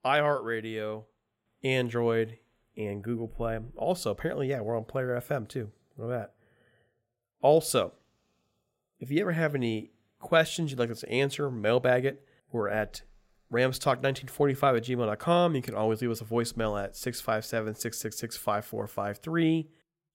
iHeartRadio, Android, and Google Play. Also, apparently, yeah, we're on Player FM, too. Look at that. Also, if you ever have any questions you'd like us to answer, mailbag it. We're at... Ramstalk1945 at gmail.com. You can always leave us a voicemail at